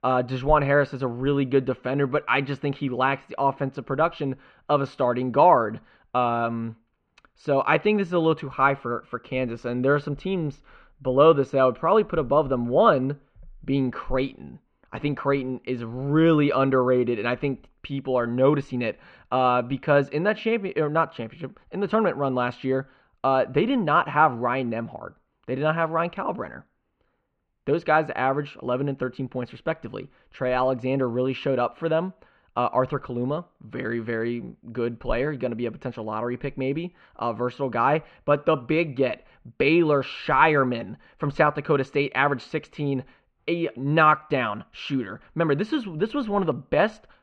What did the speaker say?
Uh, DeJuan Harris is a really good defender, but I just think he lacks the offensive production of a starting guard. Um, so I think this is a little too high for, for Kansas. And there are some teams. Below this, I would probably put above them one being Creighton. I think Creighton is really underrated, and I think people are noticing it uh, because in that champion or not championship, in the tournament run last year, uh, they did not have Ryan Nemhard. They did not have Ryan Kalbrenner. Those guys averaged 11 and 13 points respectively. Trey Alexander really showed up for them. Uh, Arthur Kaluma, very very good player. He's gonna be a potential lottery pick, maybe. A uh, versatile guy, but the big get Baylor Shireman from South Dakota State, averaged 16, a knockdown shooter. Remember, this is this was one of the best